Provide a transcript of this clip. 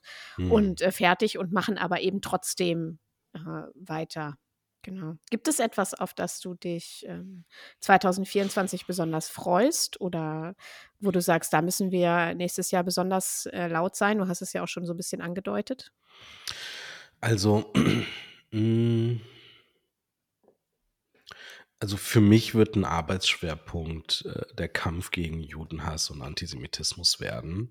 und äh, fertig und machen aber eben trotzdem äh, weiter. Genau. Gibt es etwas, auf das du dich ähm, 2024 besonders freust oder wo du sagst, da müssen wir nächstes Jahr besonders äh, laut sein? Du hast es ja auch schon so ein bisschen angedeutet. Also m- also für mich wird ein Arbeitsschwerpunkt äh, der Kampf gegen Judenhass und Antisemitismus werden.